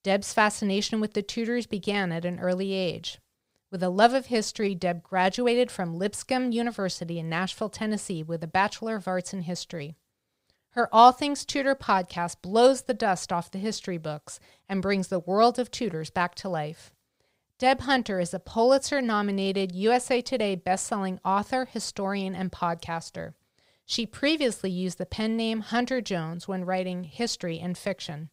Deb's fascination with the Tudors began at an early age. With a love of history, Deb graduated from Lipscomb University in Nashville, Tennessee, with a Bachelor of Arts in History. Her All Things Tudor podcast blows the dust off the history books and brings the world of Tudors back to life. Deb Hunter is a Pulitzer nominated USA Today bestselling author, historian, and podcaster. She previously used the pen name Hunter Jones when writing history and fiction.